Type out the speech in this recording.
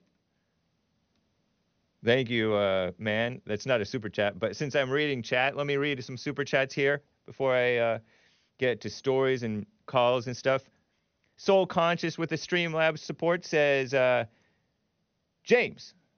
Thank you, uh, man. That's not a super chat, but since I'm reading chat, let me read some super chats here before I uh, get to stories and calls and stuff. Soul Conscious with the Streamlabs support says, uh, James.